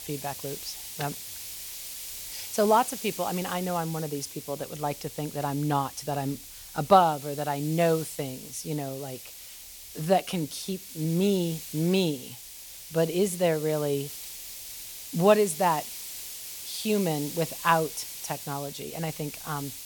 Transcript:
feedback loops yep so lots of people i mean i know i'm one of these people that would like to think that i'm not that i'm above or that i know things you know like that can keep me me but is there really what is that human without technology and i think um